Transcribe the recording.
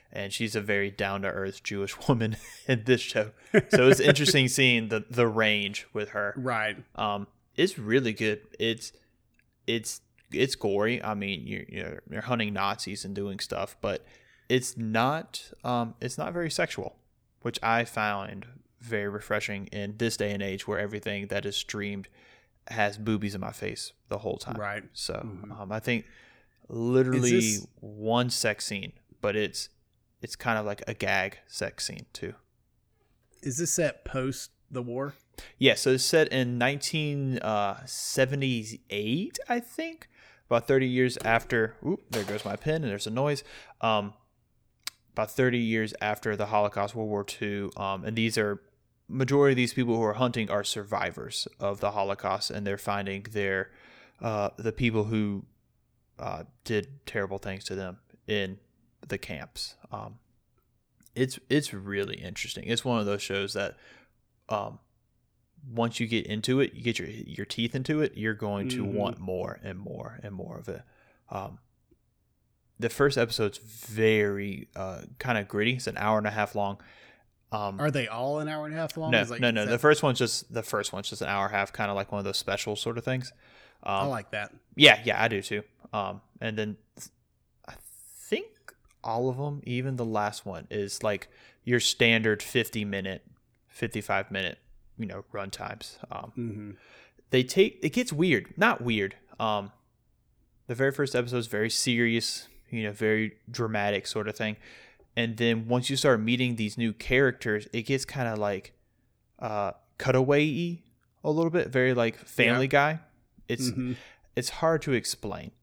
and she's a very down to earth Jewish woman in this show. So it's interesting seeing the, the range with her. Right. Um. It's really good. It's it's it's gory. I mean, you're you're, you're hunting Nazis and doing stuff, but it's not um it's not very sexual which I found very refreshing in this day and age where everything that is streamed has boobies in my face the whole time. Right. So, mm-hmm. um, I think literally this, one sex scene, but it's, it's kind of like a gag sex scene too. Is this set post the war? Yeah. So it's set in 1978, I think about 30 years after oh. whoop, there goes my pen and there's a noise. Um, about thirty years after the Holocaust, World War II, um, and these are majority of these people who are hunting are survivors of the Holocaust, and they're finding their uh, the people who uh, did terrible things to them in the camps. Um, it's it's really interesting. It's one of those shows that um, once you get into it, you get your your teeth into it. You're going to mm-hmm. want more and more and more of it. Um, the first episode's very uh, kind of gritty. It's an hour and a half long. Um, are they all an hour and a half long? No, that, no, no. That... the first one's just the first one's just an hour and a half kind of like one of those special sort of things. Um, I like that. Yeah, yeah, I do too. Um, and then I think all of them even the last one is like your standard 50 minute 55 minute, you know, run times. Um, mm-hmm. They take it gets weird. Not weird. Um, the very first episode's very serious you know, very dramatic sort of thing. And then once you start meeting these new characters, it gets kind of like uh cutaway-y a little bit, very like family yeah. guy. It's mm-hmm. it's hard to explain.